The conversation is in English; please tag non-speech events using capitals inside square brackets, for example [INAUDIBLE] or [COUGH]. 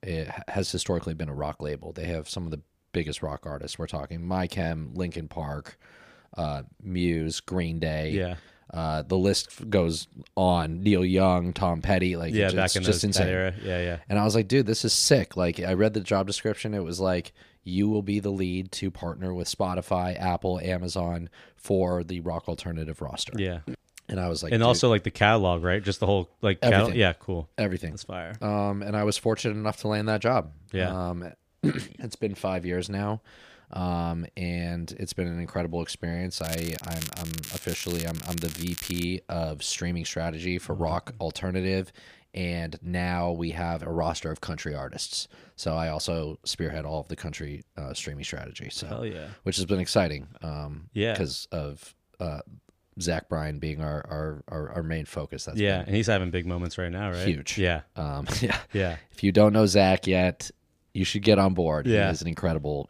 it has historically been a rock label. They have some of the biggest rock artists. We're talking My chem Lincoln Park, uh, Muse, Green Day. Yeah. Uh, the list f- goes on Neil Young, Tom Petty, like yeah, just, back in just those, insane. Era. Yeah. Yeah. And I was like, dude, this is sick. Like I read the job description. It was like, you will be the lead to partner with Spotify, Apple, Amazon for the rock alternative roster. Yeah. And I was like, and also like the catalog, right? Just the whole like, everything, catalog? yeah, cool. Everything's fire. Um, and I was fortunate enough to land that job. Yeah. Um, [CLEARS THROAT] it's been five years now. Um and it's been an incredible experience. I am I'm, I'm officially I'm I'm the VP of streaming strategy for Rock Alternative, and now we have a roster of country artists. So I also spearhead all of the country uh, streaming strategy. So yeah. which has been exciting. Um, yeah, because of uh Zach Bryan being our our our, our main focus. That's yeah, been, and he's having big moments right now, right? Huge. Yeah. Um. Yeah. Yeah. If you don't know Zach yet. You should get on board. Yeah. He is an incredible,